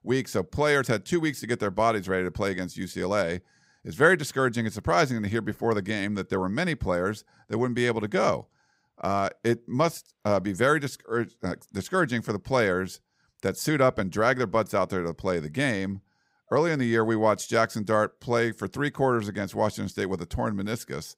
week, so players had two weeks to get their bodies ready to play against UCLA. It's very discouraging and surprising to hear before the game that there were many players that wouldn't be able to go. Uh, it must uh, be very discour- uh, discouraging for the players that suit up and drag their butts out there to play the game. Early in the year, we watched Jackson Dart play for three quarters against Washington State with a torn meniscus.